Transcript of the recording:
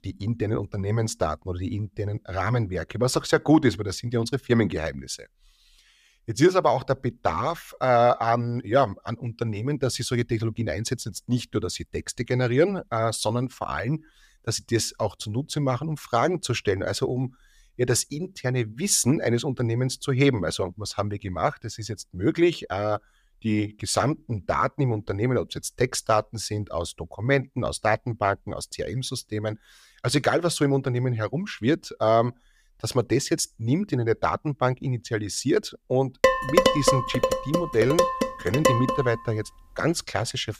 die internen Unternehmensdaten oder die internen Rahmenwerke, was auch sehr gut ist, weil das sind ja unsere Firmengeheimnisse. Jetzt ist es aber auch der Bedarf äh, an, ja, an Unternehmen, dass sie solche Technologien einsetzen, jetzt nicht nur, dass sie Texte generieren, äh, sondern vor allem, dass sie das auch zunutze machen, um Fragen zu stellen, also um ja, das interne Wissen eines Unternehmens zu heben. Also was haben wir gemacht? Das ist jetzt möglich. Äh, die gesamten Daten im Unternehmen, ob es jetzt Textdaten sind, aus Dokumenten, aus Datenbanken, aus CRM-Systemen, also egal was so im Unternehmen herumschwirrt, dass man das jetzt nimmt, in eine Datenbank initialisiert und mit diesen GPT-Modellen können die Mitarbeiter jetzt ganz klassische